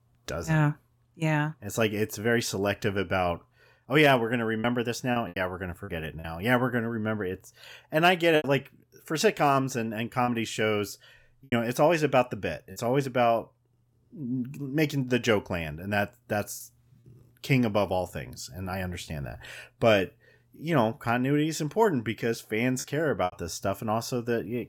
doesn't. Yeah, uh, yeah. It's like it's very selective about. Oh yeah, we're gonna remember this now. Yeah, we're gonna forget it now. Yeah, we're gonna remember it. And I get it. Like for sitcoms and and comedy shows, you know, it's always about the bit. It's always about making the joke land, and that that's king above all things. And I understand that, but you know continuity is important because fans care about this stuff and also that it,